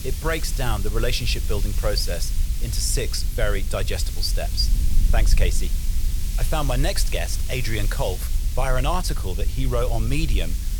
It breaks down the relationship building process into six very digestible steps. Thanks, Casey. I found my next guest, Adrian Kolf, via an article that he wrote on Medium